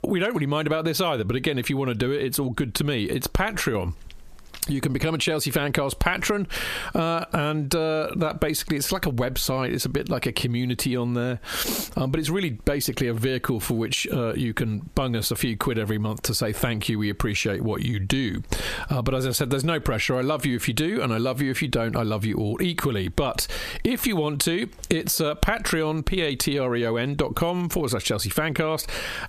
we don't really mind about this either. But again, if you want to do it, it's all good to me. It's Patreon you can become a chelsea fancast patron uh, and uh, that basically it's like a website it's a bit like a community on there um, but it's really basically a vehicle for which uh, you can bung us a few quid every month to say thank you we appreciate what you do uh, but as i said there's no pressure i love you if you do and i love you if you don't i love you all equally but if you want to it's uh, patreon p-a-t-r-e-o-n dot com forward slash chelsea fancast